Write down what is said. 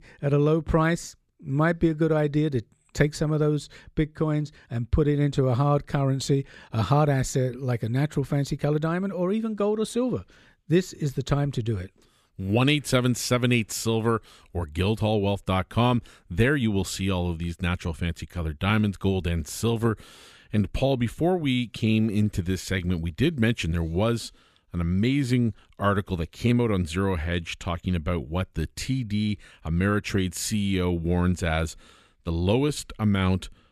at a low price might be a good idea to take some of those bitcoins and put it into a hard currency a hard asset like a natural fancy color diamond or even gold or silver this is the time to do it. one eight seven seven eight silver or guildhallwealth.com there you will see all of these natural fancy color diamonds gold and silver and paul before we came into this segment we did mention there was an amazing article that came out on zero hedge talking about what the td ameritrade ceo warns as. The lowest amount